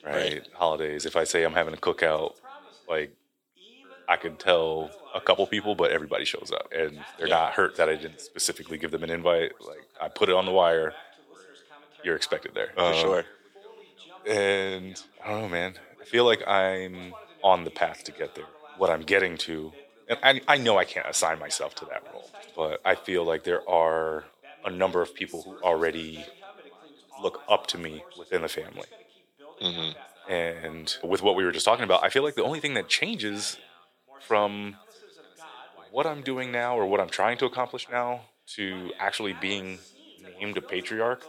right holidays if i say i'm having a cookout like I can tell a couple people, but everybody shows up, and they're yeah. not hurt that I didn't specifically give them an invite. Like I put it on the wire, you're expected there for uh, sure. And I don't know, man. I feel like I'm on the path to get there. What I'm getting to, and I, I know I can't assign myself to that role, but I feel like there are a number of people who already look up to me within the family. Mm-hmm. And with what we were just talking about, I feel like the only thing that changes. From what I'm doing now, or what I'm trying to accomplish now, to actually being named a patriarch,